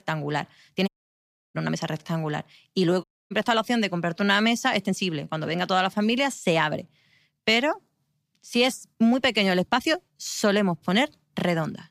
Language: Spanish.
Tienes poner una mesa rectangular. Y luego siempre está la opción de comprarte una mesa extensible. Cuando venga toda la familia, se abre. Pero si es muy pequeño el espacio, solemos poner redonda.